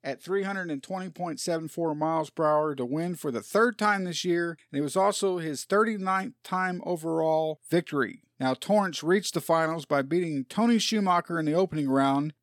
at 320.74 miles per hour to win for the third time this year, and it was also his 39th time overall victory. Now, Torrance reached the finals by beating Tony Schumacher in the opening round,